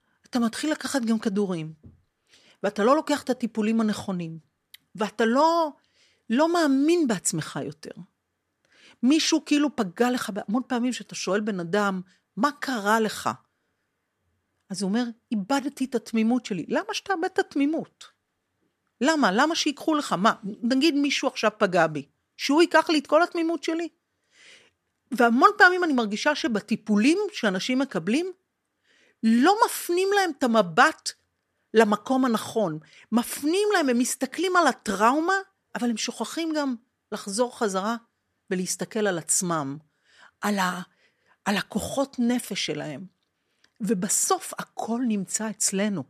אתה מתחיל לקחת גם כדורים, ואתה לא לוקח את הטיפולים הנכונים, ואתה לא לא מאמין בעצמך יותר. מישהו כאילו פגע לך, המון פעמים שאתה שואל בן אדם, מה קרה לך? אז הוא אומר, איבדתי את התמימות שלי. למה שתאבד את התמימות? למה? למה שיקחו לך, מה, נגיד מישהו עכשיו פגע בי, שהוא ייקח לי את כל התמימות שלי? והמון פעמים אני מרגישה שבטיפולים שאנשים מקבלים, לא מפנים להם את המבט למקום הנכון. מפנים להם, הם מסתכלים על הטראומה, אבל הם שוכחים גם לחזור חזרה ולהסתכל על עצמם, על, ה, על הכוחות נפש שלהם. ובסוף הכל נמצא אצלנו.